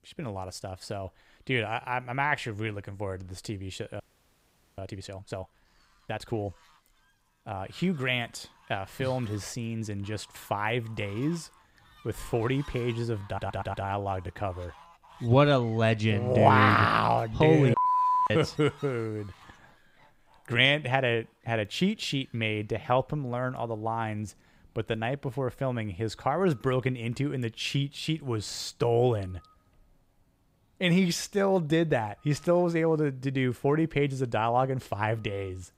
She's been in a lot of stuff. So, dude, I- I'm actually really looking forward to this TV, sh- uh, TV show. So, that's cool. Uh, Hugh Grant uh, filmed his scenes in just five days. With forty pages of dialogue to cover. What a legend. Dude. Wow, wow dude. holy. Shit. Dude. Grant had a had a cheat sheet made to help him learn all the lines, but the night before filming, his car was broken into and the cheat sheet was stolen. And he still did that. He still was able to, to do forty pages of dialogue in five days.